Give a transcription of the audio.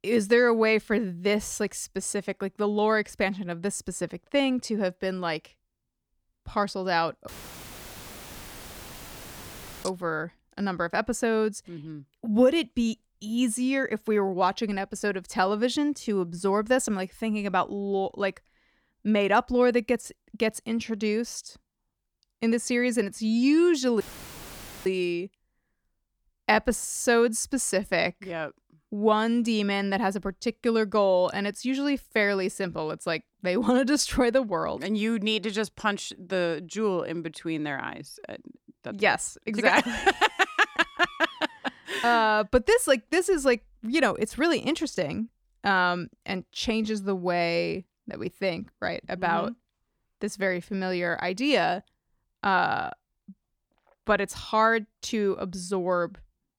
is there a way for this like specific like the lore expansion of this specific thing to have been like parcelled out over. A number of episodes. Mm-hmm. Would it be easier if we were watching an episode of television to absorb this? I'm like thinking about lore, like made up lore that gets gets introduced in the series, and it's usually episode specific. Yep. One demon that has a particular goal, and it's usually fairly simple. It's like they want to destroy the world, and you need to just punch the jewel in between their eyes. That's yes, exactly. Uh, but this, like this, is like you know, it's really interesting um, and changes the way that we think, right, about mm-hmm. this very familiar idea. Uh, but it's hard to absorb